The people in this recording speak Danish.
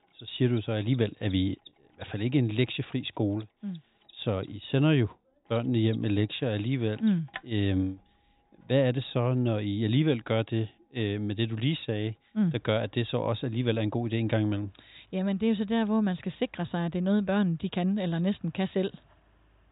så siger du så at alligevel, at vi i hvert fald ikke en lektiefri skole. Mm. Så I sender jo børnene hjem med lektier alligevel. Mm. Øhm, hvad er det så, når I alligevel gør det øh, med det du lige sagde, mm. der gør, at det så også alligevel er en god idé en gang imellem? Jamen, det er jo så der, hvor man skal sikre sig, at det er noget, børn, de kan eller næsten kan selv.